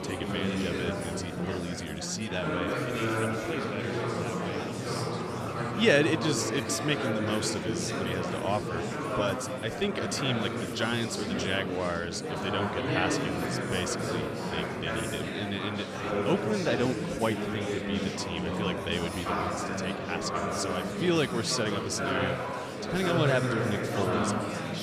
take advantage of it, and it's a little easier to see that way. And they, I mean, he plays better that way a little bit out of structure. Yeah, it, it just it's making the most of his what he has to offer. But I think a team like the Giants or the Jaguars, if they don't get Haskins, basically. They they need him and and Oakland I don't quite think would be the team I feel like they would be the ones to take Haskins so I feel like we're setting up a scenario depending on what happens with Nick Foles